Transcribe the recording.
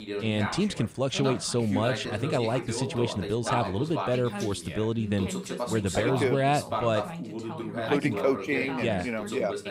And teams can fluctuate so much. I think I like the situation the Bills have a little bit better for stability than where the Bears were at, but. Including can, coaching and, yeah. you know,